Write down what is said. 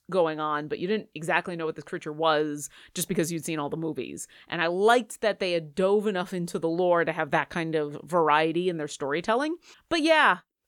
going on, but you didn't exactly know what this creature was just because you'd seen all the movies. And I liked that they had dove enough into the lore to have that kind of variety in their storytelling. But yeah,